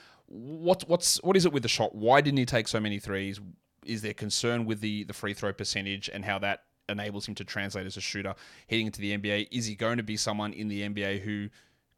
what's what is it with the shot? Why didn't he take so many threes? Is there concern with the the free throw percentage and how that enables him to translate as a shooter heading into the NBA? Is he going to be someone in the NBA who